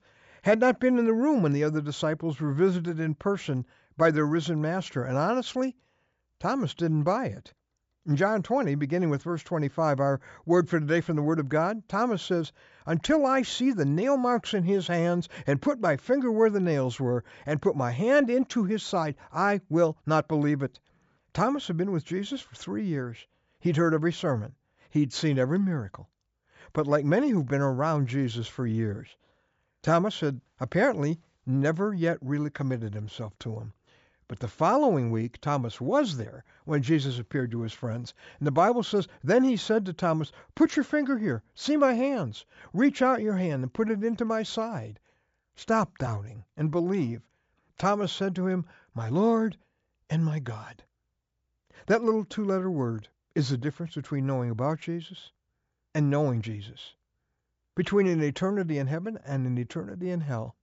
had not been in the room when the other disciples were visited in person by their risen master and honestly thomas didn't buy it. In John 20, beginning with verse 25, our word for today from the Word of God, Thomas says, until I see the nail marks in his hands and put my finger where the nails were, and put my hand into his side, I will not believe it. Thomas had been with Jesus for three years. He'd heard every sermon, he'd seen every miracle. But like many who've been around Jesus for years, Thomas had apparently never yet really committed himself to him. But the following week, Thomas was there when Jesus appeared to his friends. And the Bible says, then he said to Thomas, put your finger here. See my hands. Reach out your hand and put it into my side. Stop doubting and believe. Thomas said to him, my Lord and my God. That little two-letter word is the difference between knowing about Jesus and knowing Jesus. Between an eternity in heaven and an eternity in hell,